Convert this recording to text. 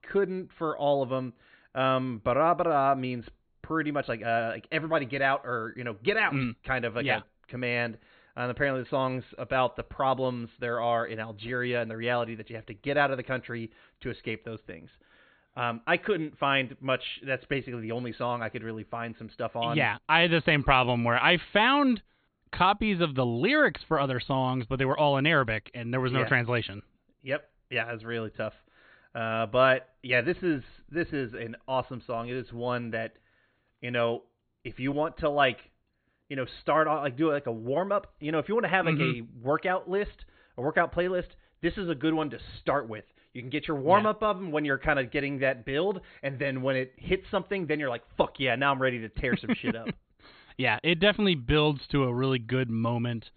couldn't for all of them. Um, bara bara means pretty much like uh like everybody get out or you know get out mm. kind of like yeah. a command and apparently the song's about the problems there are in algeria and the reality that you have to get out of the country to escape those things um, i couldn't find much that's basically the only song i could really find some stuff on yeah i had the same problem where i found copies of the lyrics for other songs but they were all in arabic and there was no yeah. translation yep yeah it was really tough uh, but yeah this is this is an awesome song it is one that you know if you want to like you know, start off like do like a warm-up. You know, if you want to have like mm-hmm. a workout list, a workout playlist, this is a good one to start with. You can get your warm-up of yeah. them when you're kind of getting that build, and then when it hits something, then you're like, fuck yeah, now I'm ready to tear some shit up. yeah, it definitely builds to a really good moment